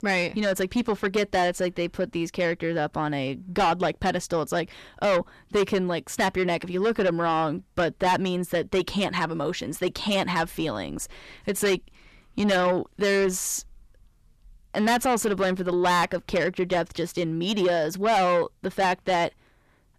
Right. You know it's like people forget that it's like they put these characters up on a godlike pedestal. It's like, oh, they can like snap your neck if you look at them wrong, but that means that they can't have emotions. They can't have feelings. It's like, you know, there's and that's also to blame for the lack of character depth just in media as well. The fact that